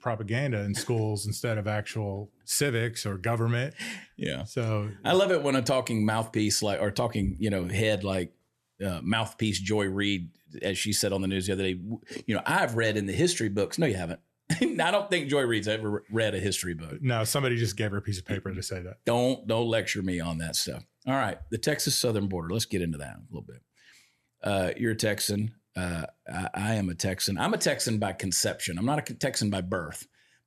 propaganda in schools instead of actual civics or government. Yeah. So I love it when I'm talking mouthpiece, like or talking, you know, head like uh, mouthpiece Joy Reid, as she said on the news the other day. You know, I've read in the history books, no, you haven't. I don't think Joy Reid's ever read a history book. No, somebody just gave her a piece of paper to say that. Don't don't lecture me on that stuff. All right, the Texas Southern border. Let's get into that a little bit. Uh, you're a Texan. Uh, I, I am a Texan. I'm a Texan by conception. I'm not a Texan by birth.